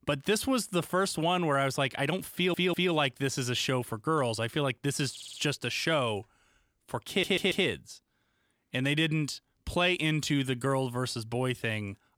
But this was the first one where I was like, I don't feel like this is a show for girls. I feel like this is just a show for kids. And they didn't play into the girl versus boy thing